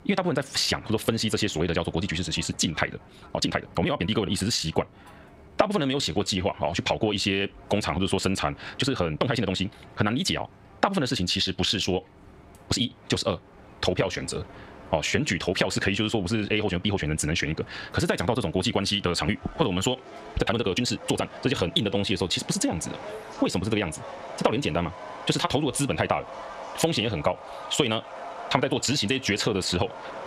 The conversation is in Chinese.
因为大部分在想或者分析这些所谓的叫做国际局势时期是静态的。哦，静态的，我没有要贬低各位的意思，是习惯。大部分人没有写过计划，哦，去跑过一些工厂，或者说生产，就是很动态性的东西，很难理解哦。大部分的事情其实不是说，不是一就是二，投票选择，哦，选举投票是可以，就是说不是 A 候选人 B 候选人只能选一个，可是再讲到这种国际关系的场域，或者我们说。在谈论这个军事作战这些很硬的东西的时候，其实不是这样子的。为什么不是这个样子？这道理很简单嘛，就是他投入的资本太大了，风险也很高，所以呢，他们在做执行这些决策的时候